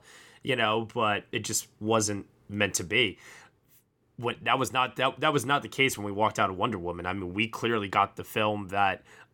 you know, but it just wasn't meant to be. What that was not that that was not the case when we walked out of Wonder Woman. I mean, we clearly got the film that